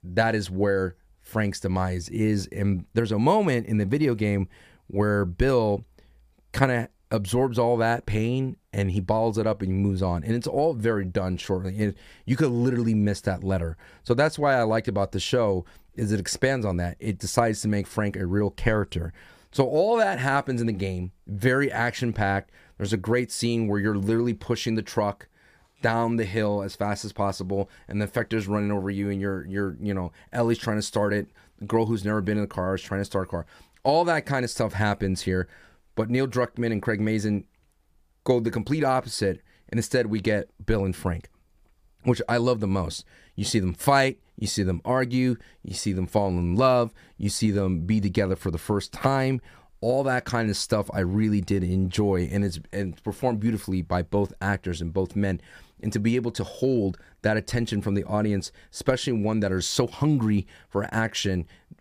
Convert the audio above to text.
that is where Frank's demise is. And there's a moment in the video game where Bill kind of absorbs all that pain and he balls it up and he moves on. And it's all very done shortly. And you could literally miss that letter. So that's why I liked about the show is it expands on that. It decides to make Frank a real character. So all that happens in the game, very action packed. There's a great scene where you're literally pushing the truck down the hill as fast as possible, and the effector's running over you, and you're you're you know Ellie's trying to start it, the girl who's never been in a car is trying to start a car, all that kind of stuff happens here, but Neil Druckmann and Craig Mazin go the complete opposite, and instead we get Bill and Frank, which I love the most. You see them fight, you see them argue, you see them fall in love, you see them be together for the first time all that kind of stuff i really did enjoy and it's and performed beautifully by both actors and both men and to be able to hold that attention from the audience especially one that are so hungry for action